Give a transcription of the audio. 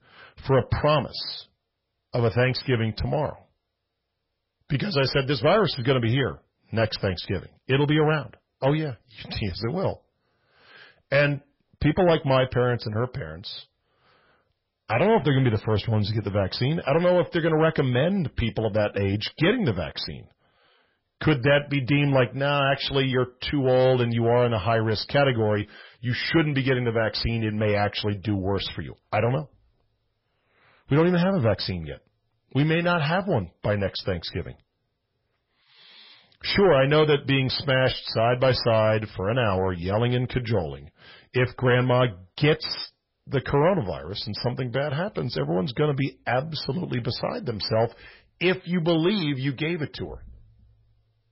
for a promise of a Thanksgiving tomorrow? Because I said, this virus is going to be here next Thanksgiving. It'll be around. Oh, yeah, yes, it will. And people like my parents and her parents, I don't know if they're going to be the first ones to get the vaccine. I don't know if they're going to recommend people of that age getting the vaccine. Could that be deemed like, no, nah, actually, you're too old and you are in the high risk category? You shouldn't be getting the vaccine. It may actually do worse for you. I don't know. We don't even have a vaccine yet. We may not have one by next Thanksgiving. Sure, I know that being smashed side by side for an hour, yelling and cajoling, if grandma gets the coronavirus and something bad happens, everyone's going to be absolutely beside themselves if you believe you gave it to her.